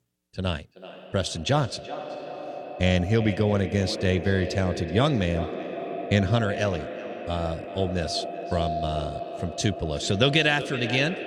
tonight, Preston Johnson. And he'll be going against a very talented young man in Hunter Elliott, uh, old Miss from uh, from Tupelo. So they'll get after it again,